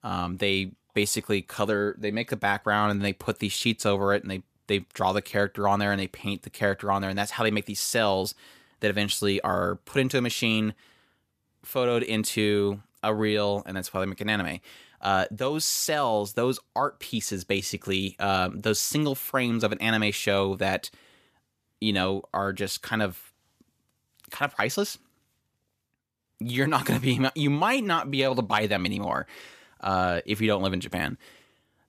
um, they basically color, they make the background and they put these sheets over it and they they draw the character on there and they paint the character on there and that's how they make these cells that eventually are put into a machine, photoed into. A real, and that's why they make an anime. Uh, those cells, those art pieces, basically um, those single frames of an anime show that you know are just kind of kind of priceless. You're not going to be, you might not be able to buy them anymore uh, if you don't live in Japan.